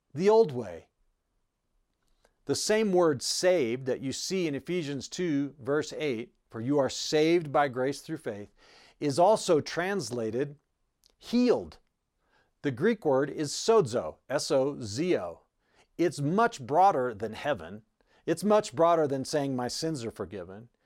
the old way. The same word saved that you see in Ephesians 2, verse 8, for you are saved by grace through faith, is also translated healed. The Greek word is sozo, S O Z O. It's much broader than heaven, it's much broader than saying my sins are forgiven.